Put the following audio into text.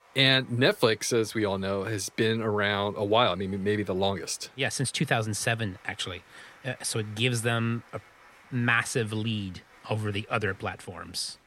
And Netflix, as we all know, has been around a while, I mean, maybe the longest. Yeah, since 2007, actually, uh, so it gives them a massive lead. Over the other platforms.